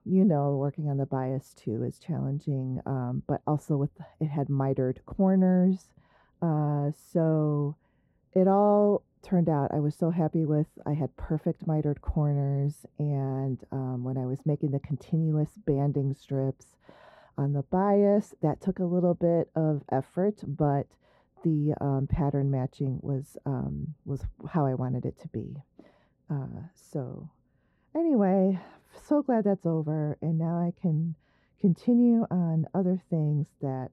you know working on the bias too is challenging um, but also with it had mitered corners uh, so it all turned out i was so happy with i had perfect mitered corners and um, when i was making the continuous banding strips on the bias that took a little bit of effort but the um, pattern matching was um, was how I wanted it to be. Uh, so anyway, so glad that's over, and now I can continue on other things that